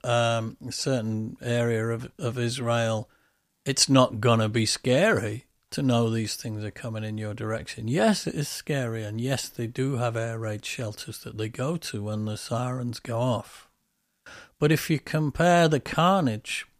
a certain area of, of israel it's not going to be scary to know these things are coming in your direction yes it is scary and yes they do have air raid shelters that they go to when the sirens go off but if you compare the carnage